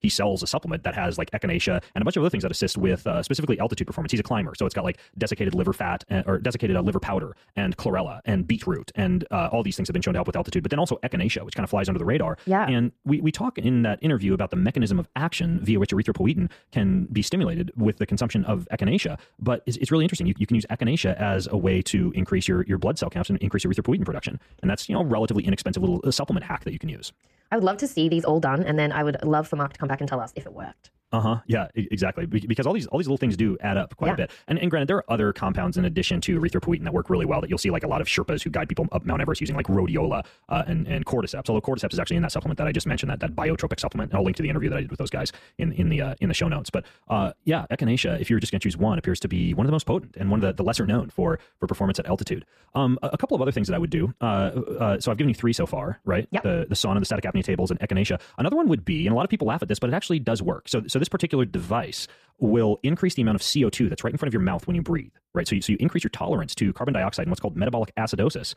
he sells a supplement that has like echinacea and a bunch of other things that assist with uh, specifically altitude performance. He's a climber. so it's got like desiccated liver fat and, or desiccated uh, liver powder. And chlorella and beetroot and uh, all these things have been shown to help with altitude, but then also echinacea, which kind of flies under the radar, yeah, and. We, we talk in that interview about the mechanism of action via which erythropoietin can be stimulated with the consumption of echinacea. But it's, it's really interesting. You, you can use echinacea as a way to increase your, your blood cell counts and increase erythropoietin production. And that's you know, a relatively inexpensive little supplement hack that you can use. I would love to see these all done. And then I would love for Mark to come back and tell us if it works. Uh-huh. Yeah, e- exactly. Be- because all these all these little things do add up quite yeah. a bit. And and granted, there are other compounds in addition to erythropoietin that work really well that you'll see like a lot of Sherpas who guide people up Mount Everest using like rhodiola, uh, and and cordyceps. Although cordyceps is actually in that supplement that I just mentioned, that that biotropic supplement. And I'll link to the interview that I did with those guys in in the uh, in the show notes. But uh yeah, echinacea. If you are just going to choose one, appears to be one of the most potent and one of the the lesser known for, for performance at altitude. Um, a, a couple of other things that I would do. Uh, uh, so I've given you three so far, right? Yeah. The the sauna, the static apnea tables, and echinacea. Another one would be, and a lot of people laugh at this, but it actually does work. So so this particular device will increase the amount of CO2 that's right in front of your mouth when you breathe. Right so you, so you increase your tolerance to carbon dioxide and what's called metabolic acidosis